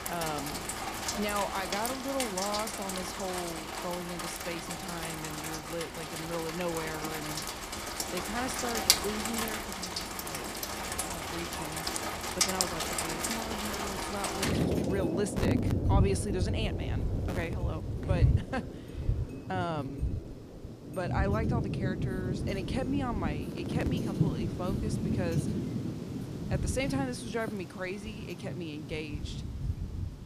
Um, now I got a little lost on this whole going into space and time, and you're lit like in the middle of nowhere, and they kind of started to lose me there because I'm just like, this is kind of reaching. But then I was like, okay, it's Marvel. It's not really supposed to be realistic. Obviously, there's an Ant Man. Okay, hello, mm-hmm. but um but i liked all the characters and it kept me on my it kept me completely focused because at the same time this was driving me crazy it kept me engaged